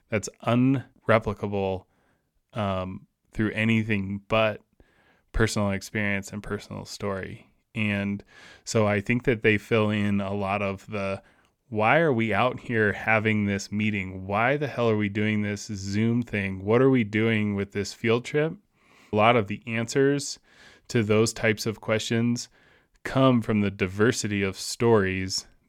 that's unreplicable um, through anything but personal experience and personal story. And so I think that they fill in a lot of the, why are we out here having this meeting? Why the hell are we doing this Zoom thing? What are we doing with this field trip? A lot of the answers to those types of questions come from the diversity of stories